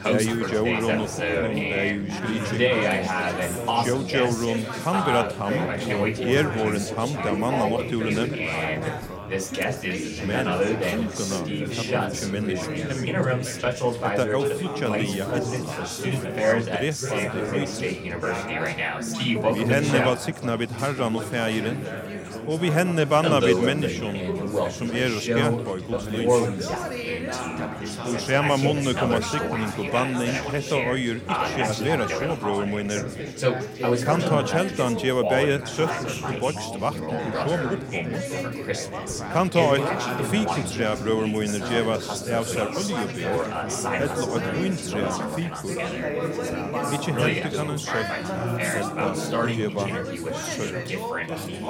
bægjur i djaurun og fuklun, bægjur i skridsiktun og sjåd djaurun, kan vera tamd og er voren tamd av manna notturinne. Men tunguna kan öntsje mennesk jo temja. Hetta eog fluttja lia idla, fullt eog drepandi oidre. Vi henne vil sikna vid herran og fægeren, og vi henne banna vid menneskjøn som er å skjæpa i Guds løyt. Ur samme måned koma av sikning og banning, hetta øyer ikke at vera så, brøver mønner, kan ta kjeldene til å være og bøkst vatten ur så må oppkomme, kan ta et fikkutræ, brøver mønner, til å være av sær olje og bære, eller et vundtræ fikkur, heldt du kan en sølt kjeldene, Det